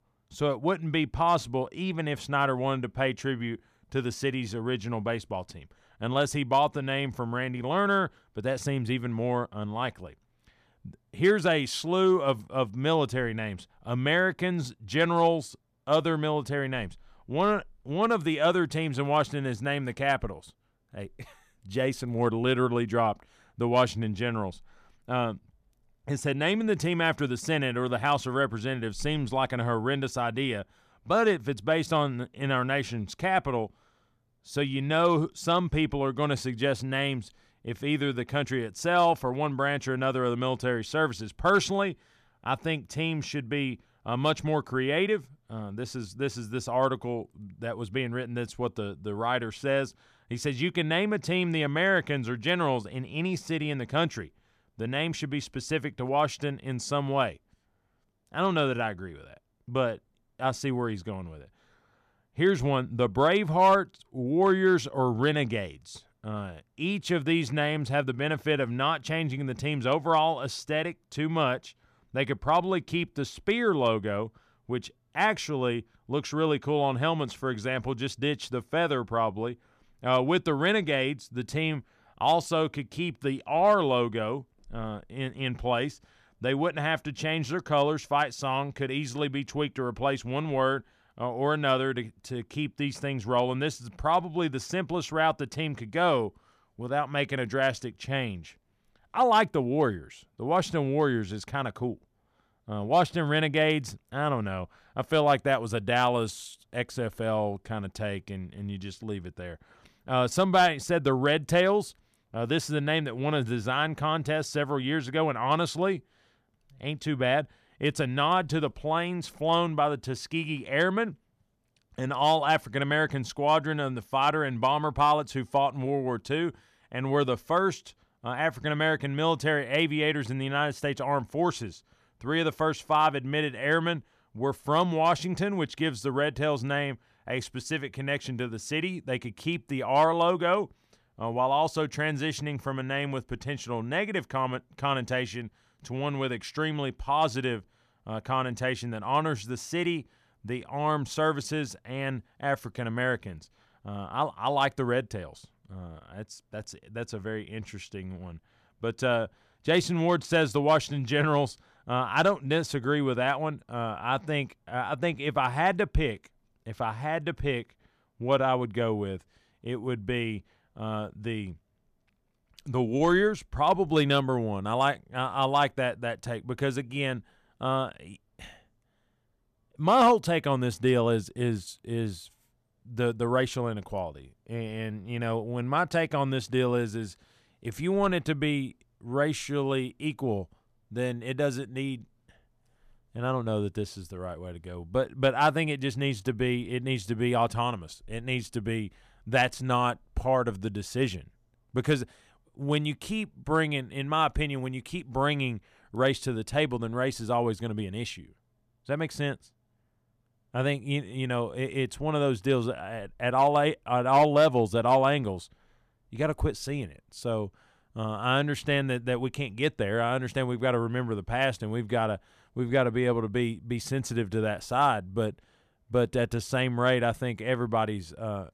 So it wouldn't be possible even if Snyder wanted to pay tribute to the city's original baseball team, unless he bought the name from Randy Lerner. But that seems even more unlikely. Here's a slew of, of military names: Americans, generals, other military names. One one of the other teams in Washington is named the Capitals hey jason ward literally dropped the washington generals um uh, he said naming the team after the senate or the house of representatives seems like a horrendous idea but if it's based on in our nation's capital so you know some people are going to suggest names if either the country itself or one branch or another of the military services personally i think teams should be uh, much more creative. Uh, this is this is this article that was being written. That's what the the writer says. He says you can name a team the Americans or Generals in any city in the country. The name should be specific to Washington in some way. I don't know that I agree with that, but I see where he's going with it. Here's one: the Bravehearts, Warriors, or Renegades. Uh, each of these names have the benefit of not changing the team's overall aesthetic too much. They could probably keep the spear logo, which actually looks really cool on helmets, for example, just ditch the feather probably. Uh, with the Renegades, the team also could keep the R logo uh, in, in place. They wouldn't have to change their colors. Fight song could easily be tweaked to replace one word uh, or another to, to keep these things rolling. This is probably the simplest route the team could go without making a drastic change i like the warriors the washington warriors is kind of cool uh, washington renegades i don't know i feel like that was a dallas xfl kind of take and, and you just leave it there uh, somebody said the red tails uh, this is the name that won a design contest several years ago and honestly ain't too bad it's a nod to the planes flown by the tuskegee airmen an all african-american squadron and the fighter and bomber pilots who fought in world war ii and were the first uh, African American military aviators in the United States Armed Forces. Three of the first five admitted airmen were from Washington, which gives the Red Tails name a specific connection to the city. They could keep the R logo uh, while also transitioning from a name with potential negative comment, connotation to one with extremely positive uh, connotation that honors the city, the armed services, and African Americans. Uh, I, I like the Red Tails. Uh, that's that's that's a very interesting one, but uh, Jason Ward says the Washington Generals. Uh, I don't disagree with that one. Uh, I think I think if I had to pick, if I had to pick, what I would go with, it would be uh, the the Warriors, probably number one. I like I like that, that take because again, uh, my whole take on this deal is is is the the racial inequality and you know when my take on this deal is is if you want it to be racially equal then it doesn't need and I don't know that this is the right way to go but but I think it just needs to be it needs to be autonomous it needs to be that's not part of the decision because when you keep bringing in my opinion when you keep bringing race to the table then race is always going to be an issue does that make sense I think you know it's one of those deals at at all at all levels at all angles you got to quit seeing it. So uh, I understand that, that we can't get there. I understand we've got to remember the past and we've got to we've got to be able to be, be sensitive to that side but but at the same rate I think everybody's